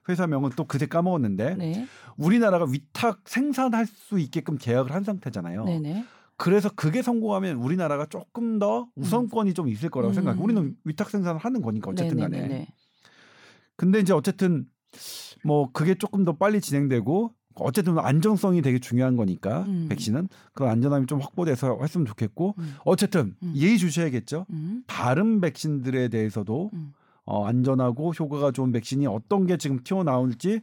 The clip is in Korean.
회사명은 또 그새 까먹었는데 우리나라가 위탁 생산할 수 있게끔 계약을 한 상태잖아요. 그래서 그게 성공하면 우리나라가 조금 더 우선권이 음. 좀 있을 거라고 음. 생각해. 우리는 위탁 생산하는 을 거니까 어쨌든 간에. 근데 이제 어쨌든 뭐 그게 조금 더 빨리 진행되고. 어쨌든 안정성이 되게 중요한 거니까 음. 백신은 그 안전함이 좀 확보돼서 했으면 좋겠고 음. 어쨌든 음. 예의 주셔야겠죠 음. 다른 백신들에 대해서도 음. 어~ 안전하고 효과가 좋은 백신이 어떤 게 지금 튀어나올지